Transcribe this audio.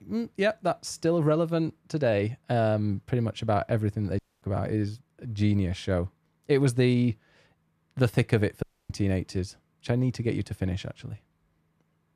mm, yep, yeah, that's still relevant today. Um, pretty much about everything that they talk about it is a genius show. It was the, the thick of it for 1980s. Which I need to get you to finish, actually.